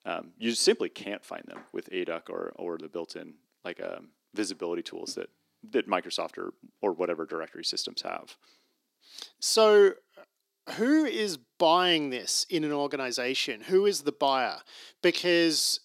Um, you simply can't find them with ADUC or, or the built-in like um, visibility tools that, that Microsoft or, or whatever directory systems have. So who is buying this in an organization? Who is the buyer? Because,